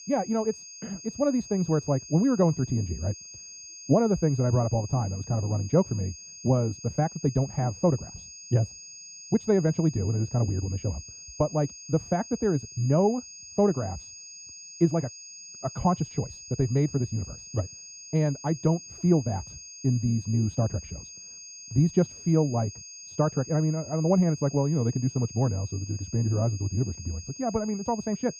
Yeah. You know, it's it's one of these things where it's like when we were going through TNG, right? One of the things that I brought up all the time that was kind of a running joke for me was the fact that they don't have photographs. Yes. Which they eventually do and it is kind of weird when they show up. But like the fact that there is no photographs is like a a conscious choice that they've made for this universe. Right. And I don't feel that in these new Star Trek shows. These just feel like Star Trek, and I mean, uh, and on the one hand, it's like, well, you know, they can do so much more now, so they just expand your horizons of what the universe could be like. It's like, yeah, but I mean, it's all the same shit.